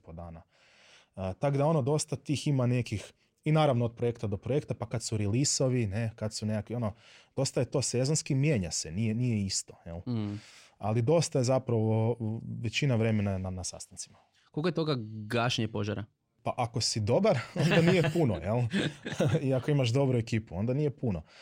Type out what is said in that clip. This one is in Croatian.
po dana. Uh, Tako da ono, dosta tih ima nekih, i naravno od projekta do projekta, pa kad su relisovi, ne, kad su nekakvi, ono, dosta je to sezonski, mijenja se, nije, nije isto, jel? Mm. ali dosta je zapravo većina vremena na, na sastancima. Koliko je toga gašenje požara? Pa ako si dobar, onda nije puno. Jel? I ako imaš dobru ekipu, onda nije puno.